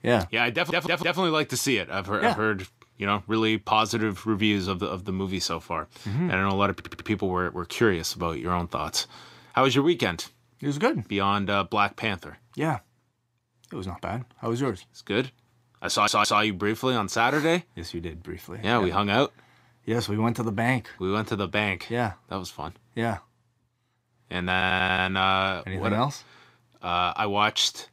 yeah yeah i definitely like to see it i've, he- yeah. I've heard you know, really positive reviews of the of the movie so far. And mm-hmm. I know a lot of people were, were curious about your own thoughts. How was your weekend? It was good. Beyond uh, Black Panther, yeah, it was not bad. How was yours? It's good. I saw you briefly on Saturday. yes, you did briefly. Yeah, yeah, we hung out. Yes, we went to the bank. We went to the bank. Yeah, that was fun. Yeah. And then uh, anything what, else? Uh, I watched